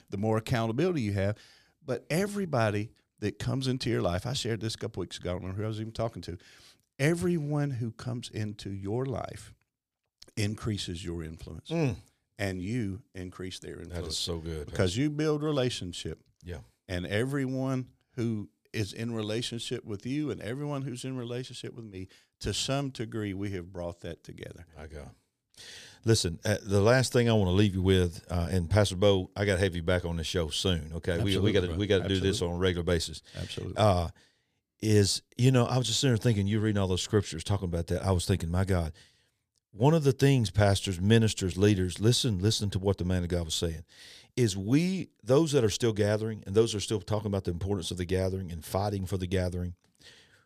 the more accountability you have. But everybody, that comes into your life. I shared this a couple weeks ago. I don't know who I was even talking to. Everyone who comes into your life increases your influence. Mm. And you increase their influence. That is so good. Because actually. you build relationship. Yeah. And everyone who is in relationship with you and everyone who's in relationship with me, to some degree, we have brought that together. I got Listen. The last thing I want to leave you with, uh, and Pastor Bo, I got to have you back on the show soon. Okay, we, we got to we got to do Absolutely. this on a regular basis. Absolutely, uh, is you know I was just sitting there thinking you're reading all those scriptures talking about that. I was thinking, my God, one of the things pastors, ministers, leaders listen, listen to what the man of God was saying, is we those that are still gathering and those that are still talking about the importance of the gathering and fighting for the gathering,